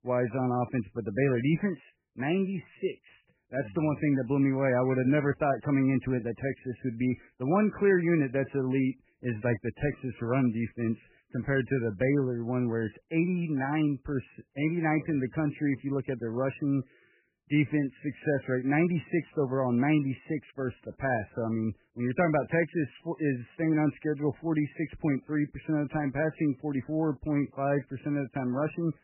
wise on offense, but the Baylor defense, 96th. That's mm-hmm. the one thing that blew me away. I would have never thought coming into it that Texas would be the one clear unit that's elite is like the Texas run defense compared to the Baylor one, where it's eighty-nine 89%, 89th in the country if you look at the rushing. Defense success rate, 96th overall, 96th versus the pass. So, I mean, when you're talking about Texas for, is staying on schedule 46.3% of the time passing, 44.5% of the time rushing.